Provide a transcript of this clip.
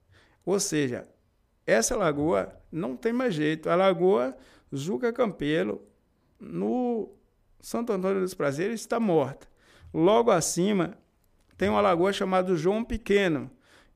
Ou seja, essa lagoa não tem mais jeito. A lagoa Juca Campelo no Santo Antônio dos Prazeres está morta. Logo acima tem uma lagoa chamada João Pequeno